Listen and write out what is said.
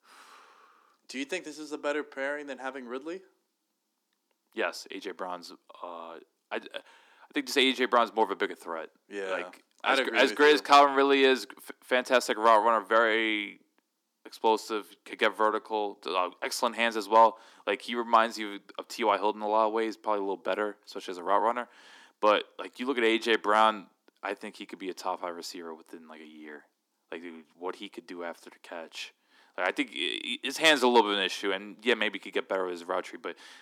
Do you think this is a better pairing than having Ridley? Yes. AJ Brown's uh I, I think to say AJ Brown's more of a bigger threat. Yeah, like, I'd as as great you. as Calvin really is, f- fantastic route runner, very explosive, could get vertical, uh, excellent hands as well. Like, he reminds you of T.Y. Hilton a lot of ways, probably a little better, such as a route runner. But, like, you look at A.J. Brown, I think he could be a top five receiver within, like, a year. Like, what he could do after the catch. Like, I think his hands are a little bit of an issue. And, yeah, maybe he could get better with his route tree. But,